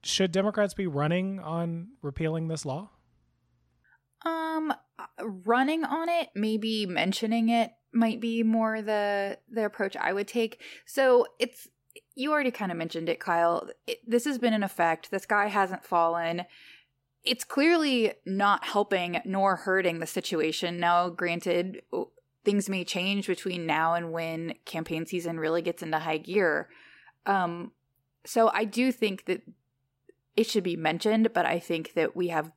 should Democrats be running on repealing this law? Um, Running on it, maybe mentioning it might be more the the approach I would take. So it's you already kind of mentioned it, Kyle. It, this has been an effect. This guy hasn't fallen. It's clearly not helping nor hurting the situation. Now, granted things may change between now and when campaign season really gets into high gear um, so i do think that it should be mentioned but i think that we have